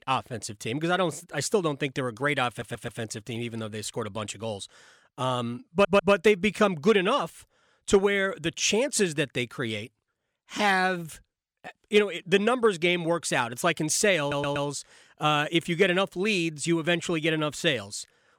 offensive team, because I don't, I still don't think they're a great offensive team, even though they scored a bunch of goals, um, but they've become good enough. To where the chances that they create have, you know, the numbers game works out. It's like in sales uh, if you get enough leads, you eventually get enough sales.